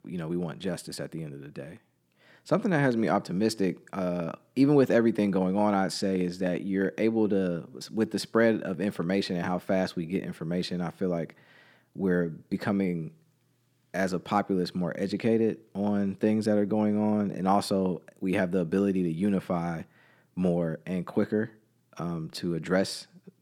You know, we want justice at the end of the day. Something that has me optimistic, uh, even with everything going on, I'd say, is that you're able to, with the spread of information and how fast we get information, I feel like we're becoming, as a populace, more educated on things that are going on. And also, we have the ability to unify more and quicker um, to address